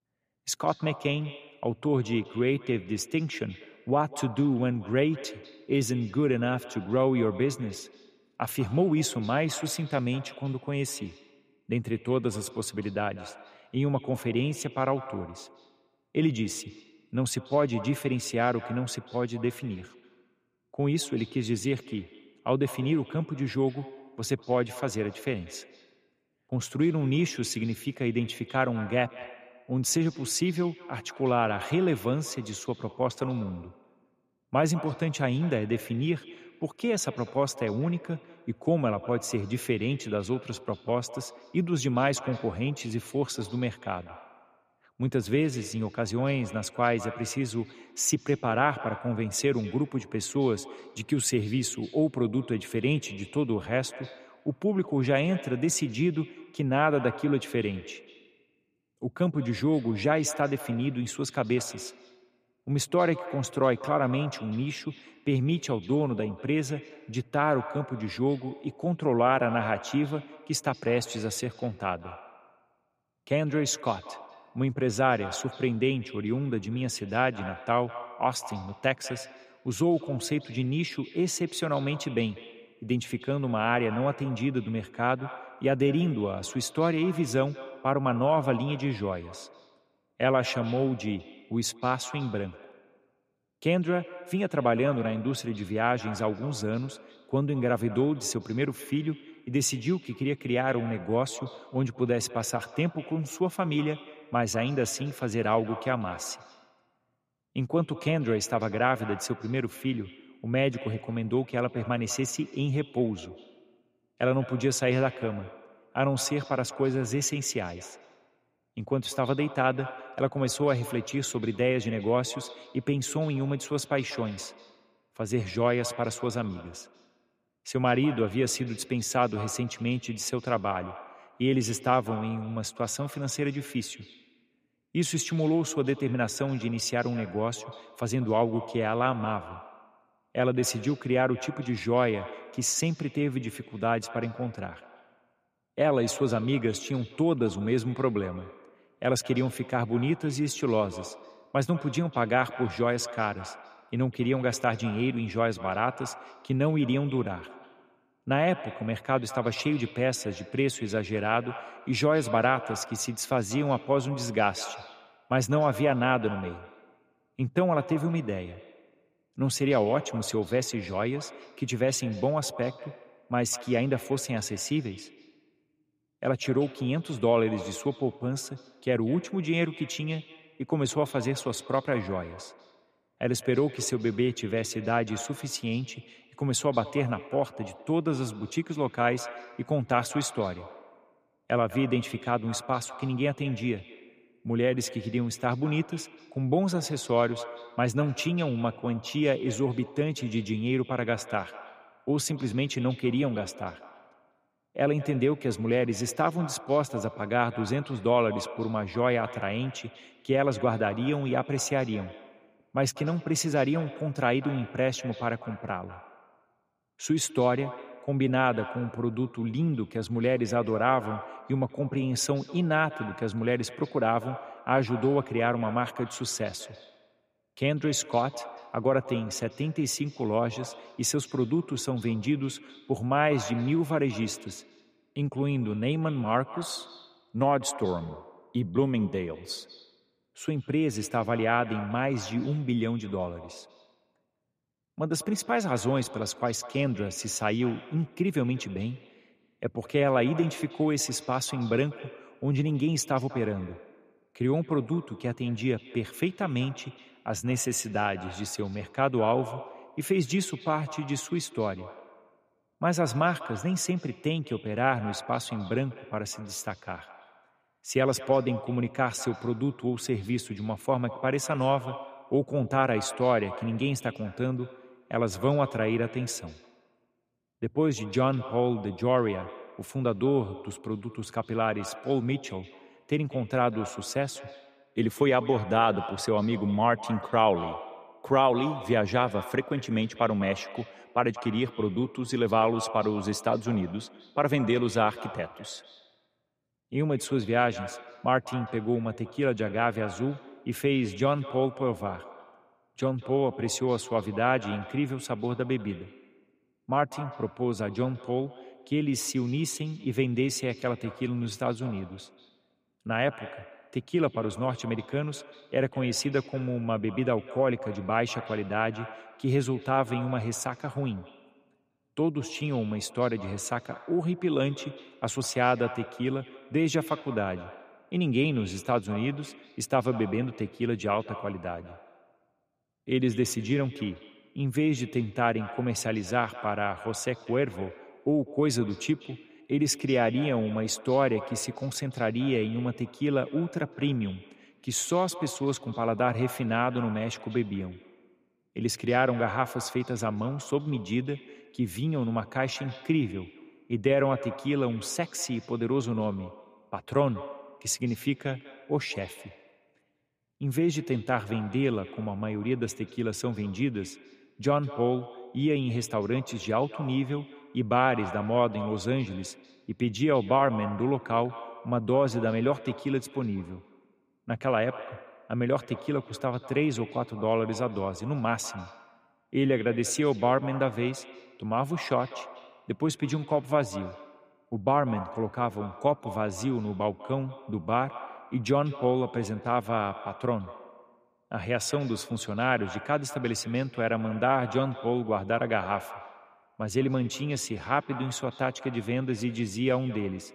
Scott McCain, autor de Creative Distinction What to Do When Great Isn't Good Enough to Grow Your Business, afirmou isso mais sucintamente quando conheci. Dentre todas as possibilidades, em uma conferência para autores. Ele disse: não se pode diferenciar o que não se pode definir. Com isso, ele quis dizer que, ao definir o campo de jogo, você pode fazer a diferença. Construir um nicho significa identificar um gap, onde seja possível articular a relevância de sua proposta no mundo. Mais importante ainda é definir por que essa proposta é única e como ela pode ser diferente das outras propostas e dos demais concorrentes e forças do mercado. Muitas vezes, em ocasiões nas quais é preciso se preparar para convencer um grupo de pessoas de que o serviço ou produto é diferente de todo o resto, o público já entra decidido que nada daquilo é diferente. O campo de jogo já está definido em suas cabeças. Uma história que constrói claramente um nicho permite ao dono da empresa ditar o campo de jogo e controlar a narrativa que está prestes a ser contada. Kendra Scott, uma empresária surpreendente oriunda de minha cidade natal, Austin, no Texas, usou o conceito de nicho excepcionalmente bem, identificando uma área não atendida do mercado e aderindo-a à sua história e visão para uma nova linha de joias. Ela a chamou de. O Espaço em Branco. Kendra vinha trabalhando na indústria de viagens há alguns anos quando engravidou de seu primeiro filho e decidiu que queria criar um negócio onde pudesse passar tempo com sua família, mas ainda assim fazer algo que amasse. Enquanto Kendra estava grávida de seu primeiro filho, o médico recomendou que ela permanecesse em repouso. Ela não podia sair da cama, a não ser para as coisas essenciais. Enquanto estava deitada, ela começou a refletir sobre ideias de negócios e pensou em uma de suas paixões. Fazer joias para suas amigas. Seu marido havia sido dispensado recentemente de seu trabalho, e eles estavam em uma situação financeira difícil. Isso estimulou sua determinação de iniciar um negócio fazendo algo que ela amava. Ela decidiu criar o tipo de joia que sempre teve dificuldades para encontrar. Ela e suas amigas tinham todas o mesmo problema. Elas queriam ficar bonitas e estilosas, mas não podiam pagar por joias caras e não queriam gastar dinheiro em joias baratas que não iriam durar. Na época, o mercado estava cheio de peças de preço exagerado e joias baratas que se desfaziam após um desgaste. Mas não havia nada no meio. Então, ela teve uma ideia. Não seria ótimo se houvesse joias que tivessem bom aspecto, mas que ainda fossem acessíveis? Ela tirou quinhentos dólares de sua poupança. Que era o último dinheiro que tinha, e começou a fazer suas próprias joias. Ela esperou que seu bebê tivesse idade suficiente e começou a bater na porta de todas as boutiques locais e contar sua história. Ela havia identificado um espaço que ninguém atendia: mulheres que queriam estar bonitas, com bons acessórios, mas não tinham uma quantia exorbitante de dinheiro para gastar, ou simplesmente não queriam gastar. Ela entendeu que as mulheres estavam dispostas a pagar 200 dólares por uma joia atraente que elas guardariam e apreciariam, mas que não precisariam contrair um empréstimo para comprá-la. Sua história, combinada com um produto lindo que as mulheres adoravam e uma compreensão inata do que as mulheres procuravam, a ajudou a criar uma marca de sucesso. Kendra Scott Agora tem 75 lojas e seus produtos são vendidos por mais de mil varejistas, incluindo Neiman Marcus, Nordstrom e Bloomingdale's. Sua empresa está avaliada em mais de um bilhão de dólares. Uma das principais razões pelas quais Kendra se saiu incrivelmente bem é porque ela identificou esse espaço em branco onde ninguém estava operando, criou um produto que atendia perfeitamente. As necessidades de seu um mercado-alvo, e fez disso parte de sua história. Mas as marcas nem sempre têm que operar no espaço em branco para se destacar. Se elas podem comunicar seu produto ou serviço de uma forma que pareça nova ou contar a história que ninguém está contando, elas vão atrair atenção. Depois de John Paul de Joria, o fundador dos produtos capilares Paul Mitchell, ter encontrado o sucesso, ele foi abordado por seu amigo Martin Crowley. Crowley viajava frequentemente para o México para adquirir produtos e levá-los para os Estados Unidos para vendê-los a arquitetos. Em uma de suas viagens, Martin pegou uma tequila de agave azul e fez John Paul provar. John Paul apreciou a suavidade e incrível sabor da bebida. Martin propôs a John Paul que eles se unissem e vendessem aquela tequila nos Estados Unidos. Na época, Tequila para os norte-americanos era conhecida como uma bebida alcoólica de baixa qualidade que resultava em uma ressaca ruim. Todos tinham uma história de ressaca horripilante associada à tequila desde a faculdade, e ninguém nos Estados Unidos estava bebendo tequila de alta qualidade. Eles decidiram que, em vez de tentarem comercializar para José Cuervo ou coisa do tipo, eles criariam uma história que se concentraria em uma tequila ultra premium que só as pessoas com paladar refinado no México bebiam. Eles criaram garrafas feitas à mão sob medida que vinham numa caixa incrível e deram à tequila um sexy e poderoso nome, patron, que significa o chefe. Em vez de tentar vendê-la, como a maioria das tequilas são vendidas, John Paul, Ia em restaurantes de alto nível e bares da moda em Los Angeles e pedia ao barman do local uma dose da melhor tequila disponível. Naquela época, a melhor tequila custava 3 ou 4 dólares a dose, no máximo. Ele agradecia ao barman da vez, tomava o shot, depois pedia um copo vazio. O barman colocava um copo vazio no balcão do bar e John Paul apresentava-a, patron. A reação dos funcionários de cada estabelecimento era mandar John Paul guardar a garrafa. Mas ele mantinha-se rápido em sua tática de vendas e dizia a um deles: